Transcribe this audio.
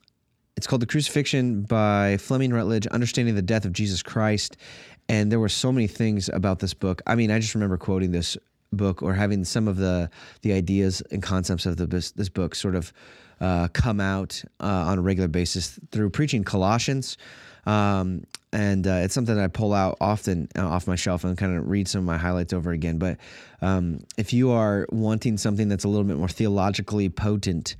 it's called *The Crucifixion* by Fleming Rutledge, *Understanding the Death of Jesus Christ*, and there were so many things about this book. I mean, I just remember quoting this book or having some of the the ideas and concepts of the this, this book sort of uh, come out uh, on a regular basis through preaching Colossians. Um, and uh, it's something that I pull out often uh, off my shelf and kind of read some of my highlights over again. But um, if you are wanting something that's a little bit more theologically potent,